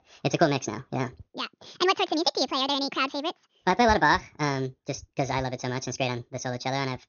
it's a cool mix now. Yeah. Yeah. And what sorts of music do you play? Are there any crowd favorites? Well, I play a lot of Bach um, just because I love it so much and it's great on the solo cello. And I've